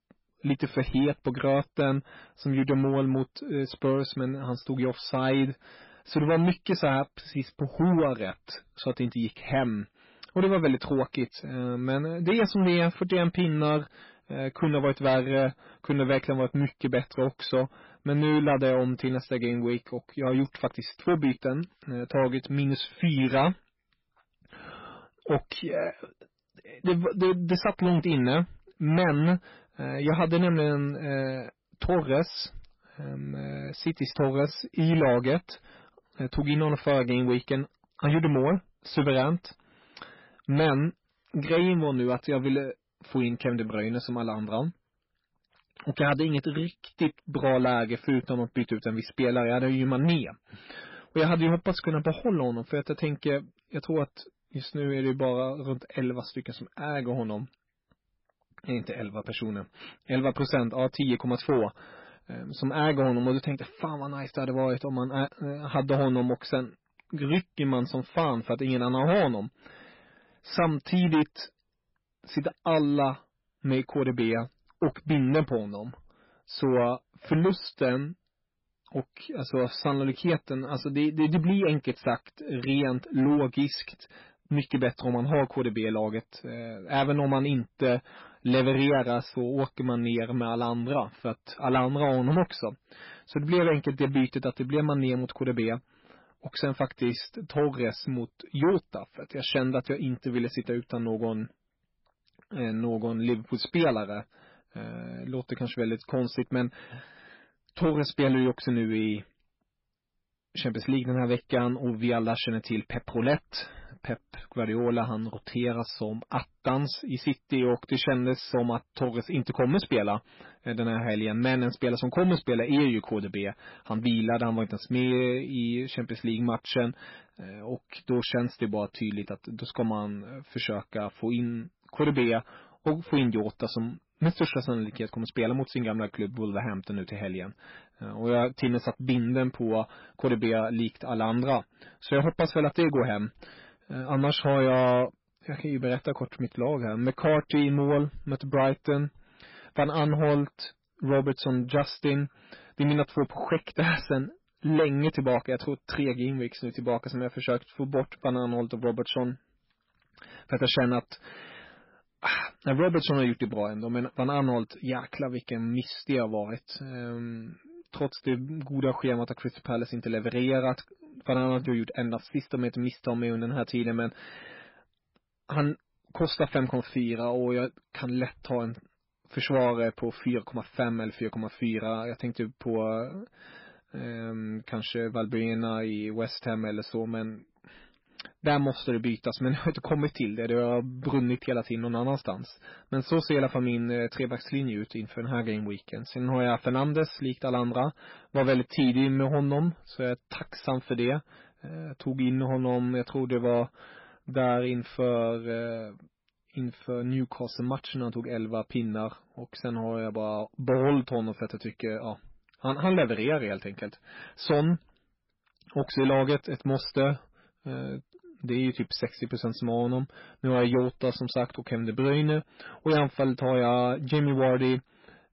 lite för het på gröten, som gjorde mål mot Spurs, men han stod ju offside. Så det var mycket så här precis på håret, så att det inte gick hem. Och det var väldigt tråkigt, men det är som det är. 41 pinnar. Det kunde ha varit värre, det kunde verkligen varit mycket bättre också. Men nu laddade jag om till nästa game week och jag har gjort faktiskt två byten. Tagit minus fyra. Och det, det, det satt långt inne, men jag hade nämligen Torres, Citiz Torres, i laget. Jag tog in honom förra gameweeken. Han gjorde mål, suveränt. Men grejen var nu att jag ville få in Kem De Bruyne som alla andra. Och jag hade inget riktigt bra läge förutom att byta ut en viss spelare. Jag hade ju mané. Och jag hade ju hoppats kunna behålla honom för att jag tänker, jag tror att just nu är det ju bara runt 11 stycken som äger honom. Är inte 11 personer, 11 procent, ja 10,2. som äger honom och du tänkte jag fan vad nice det hade varit om man ä- hade honom och sen rycker man som fan för att ingen annan har honom. Samtidigt sitter alla med KDB och binder på honom. Så förlusten och alltså sannolikheten, alltså det, det, det blir enkelt sagt rent logiskt mycket bättre om man har KDB-laget. Även om man inte levererar så åker man ner med alla andra, för att alla andra har honom också. Så det blev enkelt det bytet att det blev man ner mot KDB. Och sen faktiskt Torres mot Jota, för att jag kände att jag inte ville sitta utan någon, någon Liverpool-spelare. Låter kanske väldigt konstigt, men Torres spelar ju också nu i Champions League den här veckan och vi alla känner till Pepp Pep Guardiola, han roteras som attans i city och det kändes som att Torres inte kommer spela den här helgen. Men en spelare som kommer spela är ju KDB. Han vilade, han var inte ens med i Champions League-matchen och då känns det bara tydligt att då ska man försöka få in KDB och få in Jota som med största sannolikhet kommer spela mot sin gamla klubb Wolverhampton nu till helgen. Jag har och satt binden på KDB likt alla andra, så jag hoppas väl att det går hem. Annars har jag, jag kan ju berätta kort om mitt lag här, McCarty i mål, mot Brighton, van Anholt, Robertson, Justin. Det är mina två projekt där sedan länge tillbaka. Jag tror tre gamewicks nu tillbaka som jag försökt få bort, van Anholt och Robertson. För att jag känner att, ah, Robertson har gjort det bra ändå, men van Anholt, jäkla vilken miste jag varit. Um, trots det goda schemat har Crystal Palace inte levererat. För han har gjort enda sist om jag inte misstar mig under den här tiden, men han kostar 5,4 och jag kan lätt ta en försvarare på 4,5 eller 4,4. Jag tänkte på eh, kanske Valbuena i West Ham eller så, men där måste det bytas, men jag har inte kommit till det. Det har brunnit hela tiden någon annanstans. Men så ser i alla fall min eh, trebackslinje ut inför den här game weekend Sen har jag Fernandes, likt alla andra. Var väldigt tidig med honom, så jag är tacksam för det. Eh, tog in honom, jag tror det var där inför, eh, inför Newcastle-matchen, när han tog 11 pinnar. Och sen har jag bara behållit honom för att jag tycker, ja, han, han levererar helt enkelt. Son, också i laget, ett måste. Eh, det är ju typ 60% som har honom. Nu har jag Jota som sagt och de Bryne och i anfallet har jag Jamie Wardy,